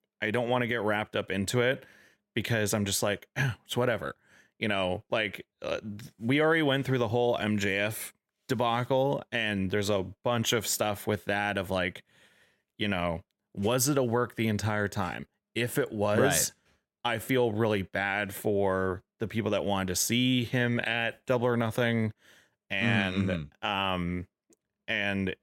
I don't want to get wrapped up into it because i'm just like eh, it's whatever you know like uh, we already went through the whole mjf debacle and there's a bunch of stuff with that of like you know was it a work the entire time if it was right. i feel really bad for the people that wanted to see him at double or nothing and mm-hmm. um and